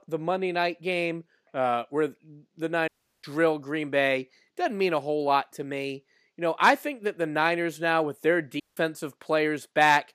the Monday night game, uh where the Niners drill Green Bay doesn't mean a whole lot to me. You know, I think that the Niners now, with their defensive players back,